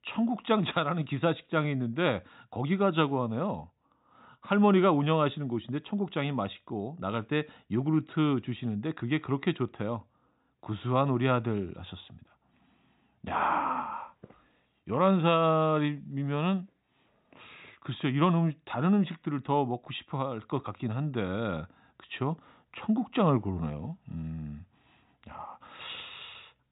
청국장 자라는 기사식장이 있는데 거기 가자고 하네요. 할머니가 운영하시는 곳인데 청국장이 맛있고 나갈 때 요구르트 주시는데 그게 그렇게 좋대요. 구수한 우리 아들 하셨습니다. 야 11살이면... 은 글쎄요, 이런 음식 다른 음식들을 더 먹고 싶어할 것 같기는 한데 그렇죠 청국장을 고르네요 음, 야